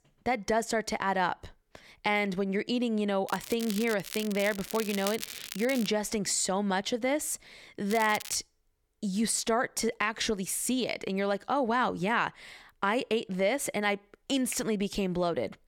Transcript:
that does start to add up and when you're eating, you know, a thing here a thing there before you know it, you're ingesting so much of this that you start to actually see it and you're like, "Oh wow, yeah. I ate this and I instantly became bloated."